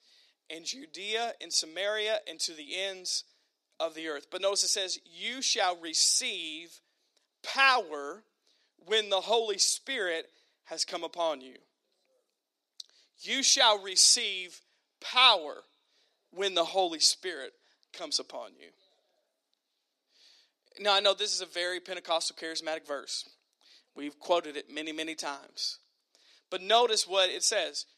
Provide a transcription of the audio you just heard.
in Judea, in Samaria, and to the ends of the earth. But notice it says, You shall receive power when the Holy Spirit has come upon you. You shall receive power when the Holy Spirit comes upon you. Now, I know this is a very Pentecostal charismatic verse. We've quoted it many, many times. But notice what it says